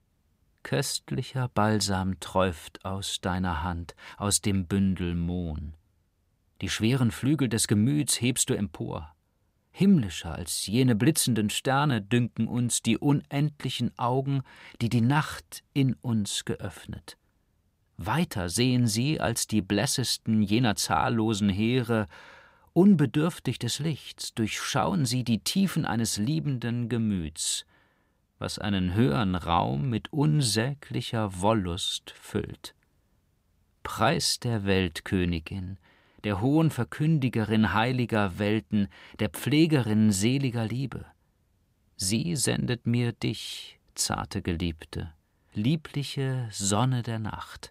Köstlicher Balsam träuft aus deiner Hand, aus dem Bündel Mohn. Die schweren Flügel des Gemüts hebst du empor. Himmlischer als jene blitzenden Sterne dünken uns die unendlichen Augen, die die Nacht in uns geöffnet. Weiter sehen sie als die blässesten jener zahllosen Heere, unbedürftig des Lichts, durchschauen sie die Tiefen eines liebenden Gemüts, was einen höheren Raum mit unsäglicher Wollust füllt. Preis der Weltkönigin, der hohen Verkündigerin heiliger Welten, der Pflegerin seliger Liebe. Sie sendet mir dich, zarte Geliebte, liebliche Sonne der Nacht.